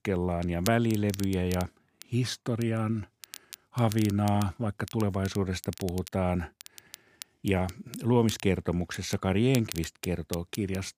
ja välilevyjä ja historian havinaa, vaikka tulevaisuudesta puhutaan. Ja luomiskertomuksessa Kari Enqvist kertoo